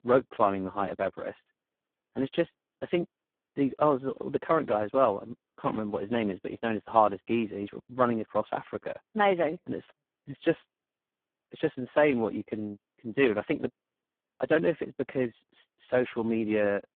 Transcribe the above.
rope climbing the height of Everest. And it's just I think the oh, the current guy as well I can't remember what his name is, but he's known as the hardest geezer he's running across Africa amazing and it's it's just it's just insane what you can, can do and I think that I don't know if it's because social media